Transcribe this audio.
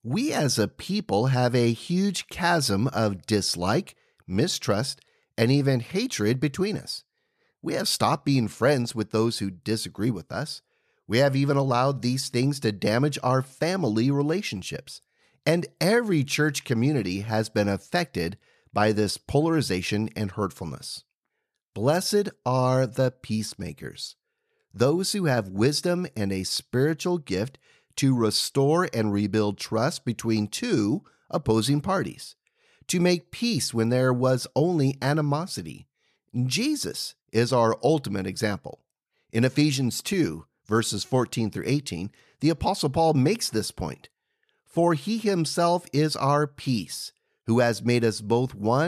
we as a people have a huge chasm of dislike, mistrust, and even hatred between us. We have stopped being friends with those who disagree with us, we have even allowed these things to damage our family relationships. And every church community has been affected by this polarization and hurtfulness. Blessed are the peacemakers, those who have wisdom and a spiritual gift to restore and rebuild trust between two opposing parties, to make peace when there was only animosity. Jesus is our ultimate example. In Ephesians 2, verses 14 through 18, the Apostle Paul makes this point. For he himself is our peace, who has made us both